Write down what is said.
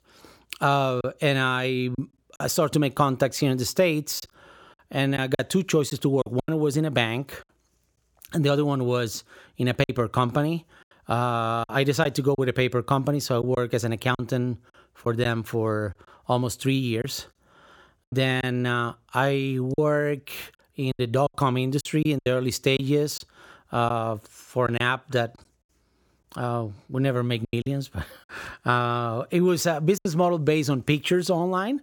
uh and I I start to make contacts here in the United states and I got two choices to work one was in a bank and the other one was in a paper company uh I decided to go with a paper company so I work as an accountant for them for almost three years, then uh, I work in the dot com industry in the early stages uh, for an app that uh, would never make millions. But uh, it was a business model based on pictures online,